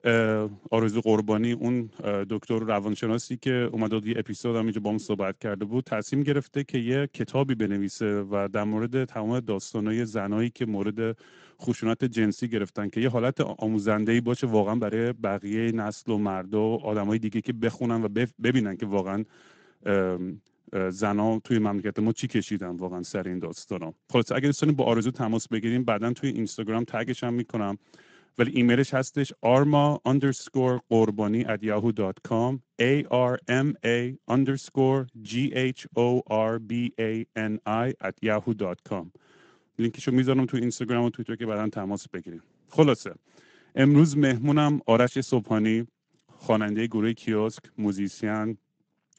آرزو قربانی اون دکتر روانشناسی که اومده یه اپیزود هم اینجا با صحبت کرده بود تصمیم گرفته که یه کتابی بنویسه و در مورد تمام داستانای زنایی که مورد خشونت جنسی گرفتن که یه حالت آموزنده باشه واقعا برای بقیه نسل و مرد و آدمای دیگه که بخونن و ببینن که واقعا زنها توی مملکت ما چی کشیدن واقعا سر این داستانا خلاص اگه با آرزو تماس بگیریم بعدا توی اینستاگرام تگش هم میکنم ولی ایمیلش هستش آرما underscore قربانی ات یاهو دات کام ای آر ام ای لینکشو میذارم تو اینستاگرام و تویتر که بعدا تماس بگیریم خلاصه امروز مهمونم آرش صبحانی خواننده گروه کیوسک موزیسین